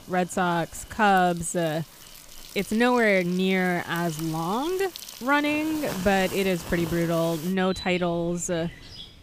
red sox, cubs. Uh, it's nowhere near as long running, but it is pretty brutal. no titles